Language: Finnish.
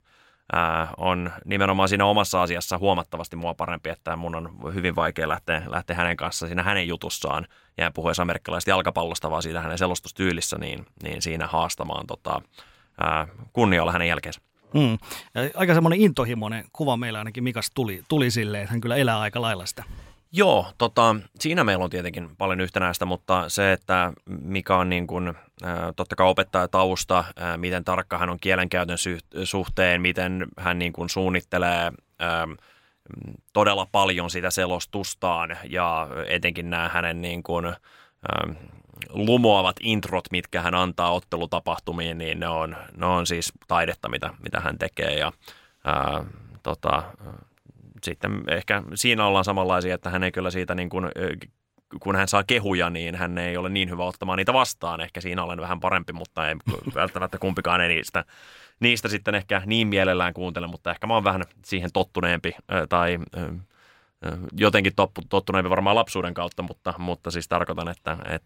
Ää, on nimenomaan siinä omassa asiassa huomattavasti mua parempi, että mun on hyvin vaikea lähteä, lähteä hänen kanssaan siinä hänen jutussaan ja puhua esimerkkinä jalkapallosta, vaan siitä hänen selostustyylissä, niin, niin siinä haastamaan tota, kunnioilla hänen jälkeensä. Hmm. Aika semmoinen intohimoinen kuva meillä ainakin Mikas tuli tuli silleen, että hän kyllä elää aika lailla sitä. Joo, tota, siinä meillä on tietenkin paljon yhtenäistä, mutta se, että mikä on niin kuin, ä, totta kai opettaja tausta, ä, miten tarkka hän on kielenkäytön syht- suhteen, miten hän niin kuin suunnittelee ä, todella paljon sitä selostustaan ja etenkin nämä hänen niin lumoavat introt, mitkä hän antaa ottelutapahtumiin, niin ne on, ne on siis taidetta, mitä, mitä, hän tekee ja ä, tota, sitten ehkä siinä ollaan samanlaisia, että hän ei kyllä siitä niin kuin, kun hän saa kehuja, niin hän ei ole niin hyvä ottamaan niitä vastaan. Ehkä siinä olen vähän parempi, mutta ei välttämättä kumpikaan ei niistä. niistä sitten ehkä niin mielellään kuuntele, mutta ehkä mä oon vähän siihen tottuneempi tai jotenkin tottuneempi varmaan lapsuuden kautta, mutta, mutta siis tarkoitan, että,